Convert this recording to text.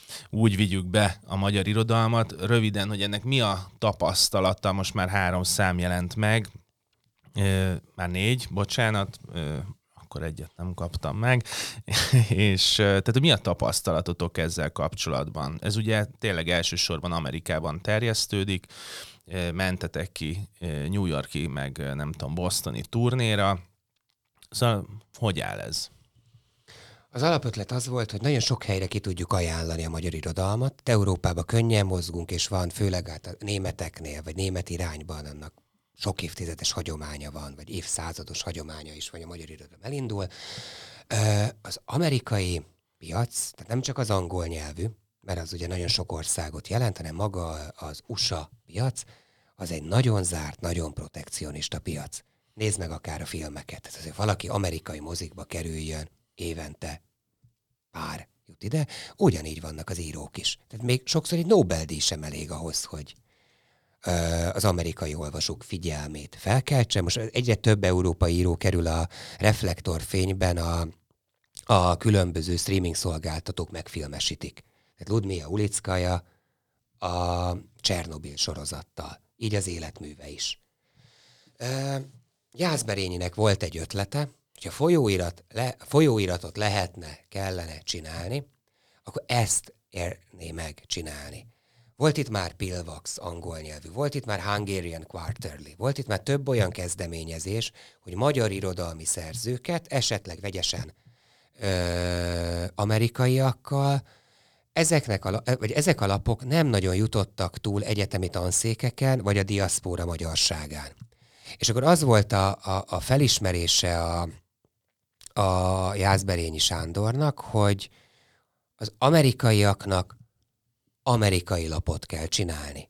úgy vigyük be a magyar irodalmat. Röviden, hogy ennek mi a tapasztalata, most már három szám jelent meg, ö, már négy, bocsánat, ö, akkor egyet nem kaptam meg. És tehát mi a tapasztalatotok ezzel kapcsolatban? Ez ugye tényleg elsősorban Amerikában terjesztődik. Mentetek ki New Yorki, meg nem tudom Bostoni turnéra. Szóval hogy áll ez? Az alapötlet az volt, hogy nagyon sok helyre ki tudjuk ajánlani a magyar irodalmat. Európában könnyen mozgunk, és van, főleg át a németeknél, vagy német irányban annak sok évtizedes hagyománya van, vagy évszázados hagyománya is vagy a magyar irodalom elindul. Az amerikai piac, tehát nem csak az angol nyelvű, mert az ugye nagyon sok országot jelent, hanem maga az USA piac, az egy nagyon zárt, nagyon protekcionista piac. Nézd meg akár a filmeket. Ez azért valaki amerikai mozikba kerüljön évente pár jut ide. Ugyanígy vannak az írók is. Tehát még sokszor egy Nobel-díj sem elég ahhoz, hogy az amerikai olvasók figyelmét felkeltse. Most egyre több európai író kerül a reflektorfényben, a, a különböző streaming szolgáltatók megfilmesítik. Ludmilla Ulickaja a Csernobyl sorozattal. Így az életműve is. Jászmerényinek volt egy ötlete, hogyha folyóirat le, folyóiratot lehetne, kellene csinálni, akkor ezt érné meg csinálni. Volt itt már pilvax angol nyelvű, volt itt már Hungarian Quarterly, volt itt már több olyan kezdeményezés, hogy magyar irodalmi szerzőket esetleg vegyesen ö, amerikaiakkal, ezeknek a, vagy ezek a lapok nem nagyon jutottak túl egyetemi tanszékeken, vagy a diaszpóra magyarságán. És akkor az volt a, a, a felismerése a, a jászberényi Sándornak, hogy az amerikaiaknak, Amerikai lapot kell csinálni.